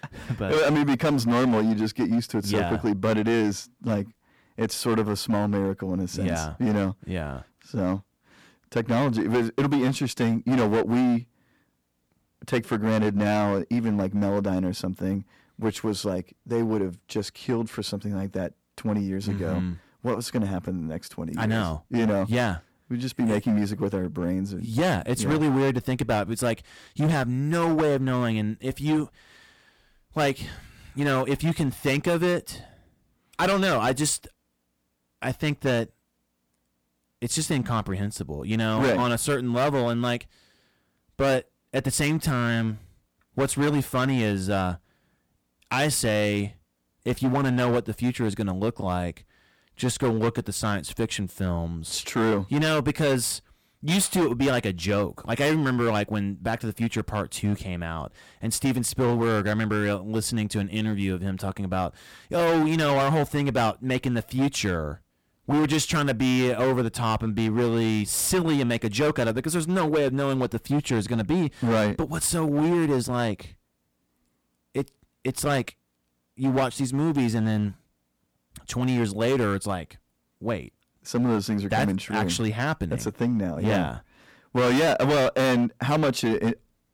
but I mean, it becomes normal, you just get used to it yeah. so quickly. But it is like it's sort of a small miracle in a sense, yeah, you know. Yeah. So, technology, it'll be interesting, you know, what we take for granted now, even like Melodyne or something, which was like they would have just killed for something like that 20 years mm-hmm. ago. What was gonna happen in the next twenty years? I know. You know. Yeah. We'd just be making music with our brains. And, yeah, it's yeah. really weird to think about. It's like you have no way of knowing and if you like, you know, if you can think of it I don't know. I just I think that it's just incomprehensible, you know, right. on a certain level and like but at the same time, what's really funny is uh I say if you wanna know what the future is gonna look like just go look at the science fiction films. It's true, you know, because used to it would be like a joke. Like I remember, like when Back to the Future Part Two came out, and Steven Spielberg. I remember listening to an interview of him talking about, oh, you know, our whole thing about making the future. We were just trying to be over the top and be really silly and make a joke out of it because there's no way of knowing what the future is going to be, right? But what's so weird is like, it it's like you watch these movies and then. Twenty years later, it's like, wait, some of those things are coming true. Actually, happening. That's a thing now. Yeah. yeah. Well, yeah. Well, and how much? It, it,